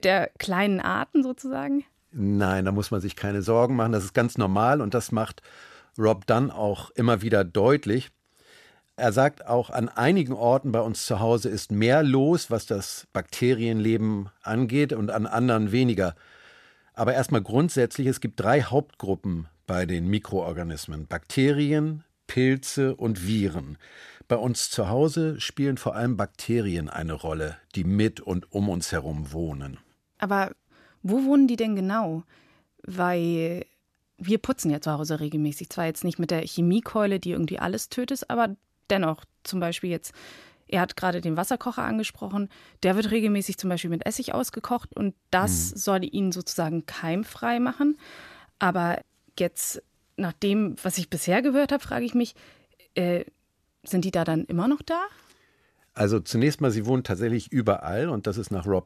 der kleinen Arten sozusagen? Nein, da muss man sich keine Sorgen machen, das ist ganz normal und das macht Rob dann auch immer wieder deutlich. Er sagt auch an einigen Orten bei uns zu Hause ist mehr los, was das Bakterienleben angeht und an anderen weniger. Aber erstmal grundsätzlich, es gibt drei Hauptgruppen bei den Mikroorganismen Bakterien, Pilze und Viren. Bei uns zu Hause spielen vor allem Bakterien eine Rolle, die mit und um uns herum wohnen. Aber wo wohnen die denn genau? Weil wir putzen ja zu Hause regelmäßig. Zwar jetzt nicht mit der Chemiekeule, die irgendwie alles tötet, aber dennoch zum Beispiel jetzt, er hat gerade den Wasserkocher angesprochen, der wird regelmäßig zum Beispiel mit Essig ausgekocht und das hm. soll ihn sozusagen keimfrei machen. Aber Jetzt, nach dem, was ich bisher gehört habe, frage ich mich, äh, sind die da dann immer noch da? Also, zunächst mal, sie wohnen tatsächlich überall und das ist nach Rob